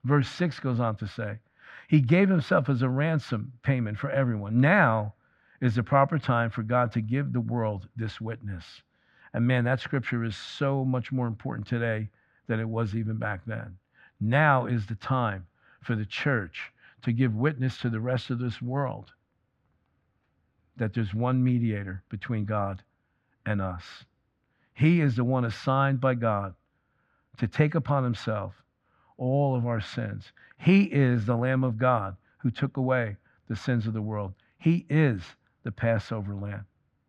Verse six goes on to say, He gave Himself as a ransom payment for everyone. Now is the proper time for God to give the world this witness. And man, that scripture is so much more important today than it was even back then. Now is the time for the church. To give witness to the rest of this world that there's one mediator between God and us. He is the one assigned by God to take upon himself all of our sins. He is the Lamb of God who took away the sins of the world. He is the Passover Lamb.